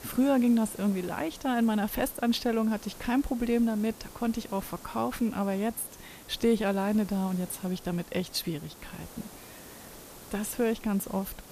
früher ging das irgendwie leichter, in meiner Festanstellung hatte ich kein Problem damit, da konnte ich auch verkaufen, aber jetzt stehe ich alleine da und jetzt habe ich damit echt Schwierigkeiten. Das höre ich ganz oft